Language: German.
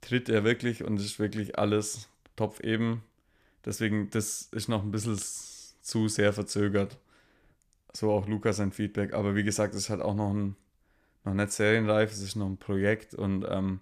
tritt er wirklich und es ist wirklich alles Topf eben. Deswegen, das ist noch ein bisschen zu sehr verzögert. So auch Lukas ein Feedback. Aber wie gesagt, es ist halt auch noch ein Netz noch Serienlife, es ist noch ein Projekt und ähm,